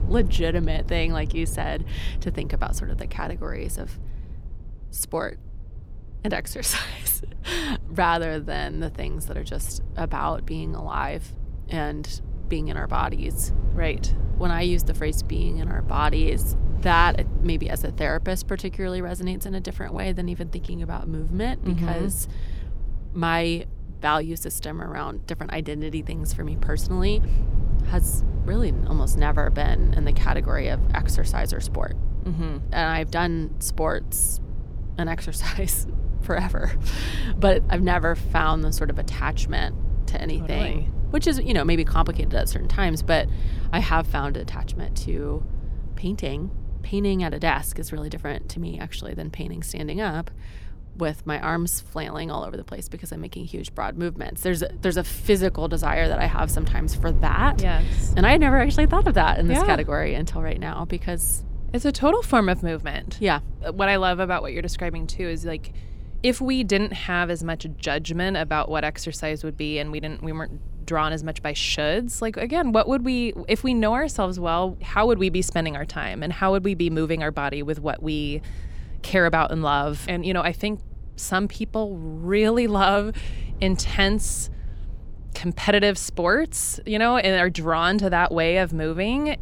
legitimate thing, like you said, to think about sort of the categories of sport and exercise rather than the things that are just about being alive and being in our bodies. Right. When I use the phrase being in our bodies, that maybe as a therapist particularly resonates in a different way than even thinking about movement because mm-hmm. my value system around different identity things for me personally has really almost never been in the category of exercise or sport. Mm-hmm. And I've done sports and exercise forever, but I've never found the sort of attachment to anything. Totally which is you know maybe complicated at certain times but I have found attachment to painting painting at a desk is really different to me actually than painting standing up with my arms flailing all over the place because I'm making huge broad movements there's a, there's a physical desire that I have sometimes for that yes and I never actually thought of that in this yeah. category until right now because it's a total form of movement yeah what I love about what you're describing too is like if we didn't have as much judgment about what exercise would be and we didn't we weren't drawn as much by shoulds like again what would we if we know ourselves well how would we be spending our time and how would we be moving our body with what we care about and love and you know i think some people really love intense competitive sports you know and are drawn to that way of moving